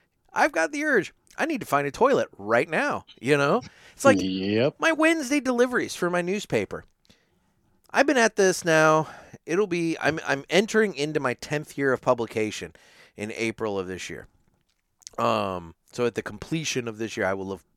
I've got the urge. I need to find a toilet right now. You know, it's like yep. my Wednesday deliveries for my newspaper. I've been at this now. It'll be I'm I'm entering into my tenth year of publication in April of this year. Um. So at the completion of this year, I will have